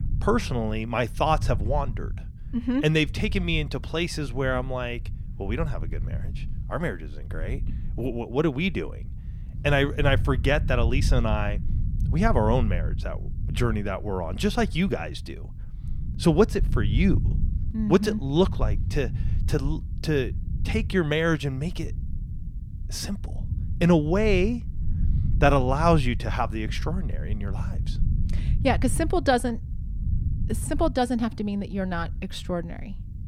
personally, my thoughts have wandered. Mm-hmm. and they've taken me into places where i'm like, well, we don't have a good marriage. Our marriage isn't great. What, what, what are we doing? And I and I forget that Elisa and I, we have our own marriage that journey that we're on, just like you guys do. So, what's it for you? Mm-hmm. What's it look like to to to take your marriage and make it simple in a way that allows you to have the extraordinary in your lives? Yeah, because simple doesn't simple doesn't have to mean that you're not extraordinary